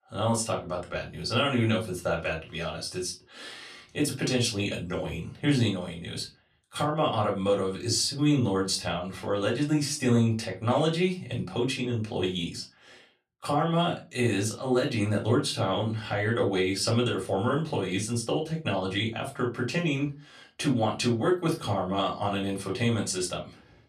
Now, let's talk about the bad news. And I don't even know if it's that bad, to be honest. It's, it's potentially annoying. Here's the annoying news Karma Automotive is suing Lordstown for allegedly stealing technology and poaching employees. Karma is alleging that Lordstown hired away some of their former employees and stole technology after pretending to want to work with Karma on an infotainment system.